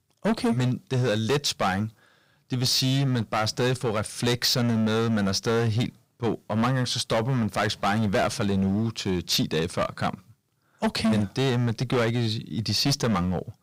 Okay. Men det hedder let sparring. Det vil sige, at man bare stadig får reflekserne med, man er stadig helt på. Og mange gange så stopper man faktisk sparring i hvert fald en uge til ti dage før kampen. Okay. Men det, det gør jeg ikke i, i de sidste mange år.